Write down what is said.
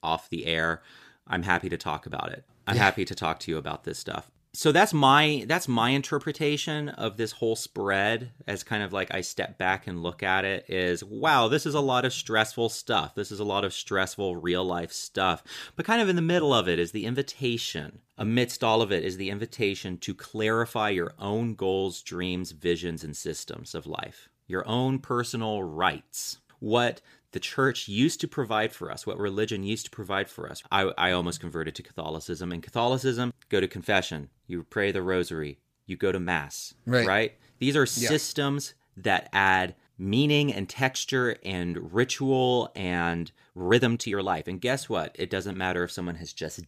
off the air, I'm happy to talk about it. I'm happy to talk to you about this stuff so that's my that's my interpretation of this whole spread as kind of like i step back and look at it is wow this is a lot of stressful stuff this is a lot of stressful real life stuff but kind of in the middle of it is the invitation amidst all of it is the invitation to clarify your own goals dreams visions and systems of life your own personal rights what the church used to provide for us what religion used to provide for us i, I almost converted to catholicism and catholicism go to confession you pray the rosary you go to mass right right these are yeah. systems that add meaning and texture and ritual and Rhythm to your life, and guess what? It doesn't matter if someone has just